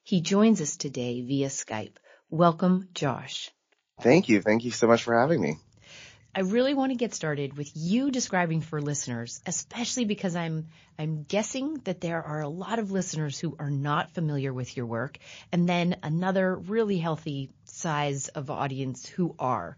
He joins us today via Skype. Welcome, Josh. Thank you. Thank you so much for having me. I really want to get started with you describing for listeners, especially because I'm, I'm guessing that there are a lot of listeners who are not familiar with your work, and then another really healthy size of audience who are.